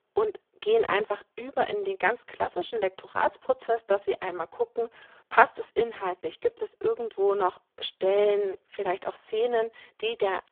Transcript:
und gehen einfach über in den ganz klassischen Lektoratsprozess, dass sie einmal gucken, passt es inhaltlich, gibt es irgendwo noch Stellen, vielleicht auch Szenen, die der...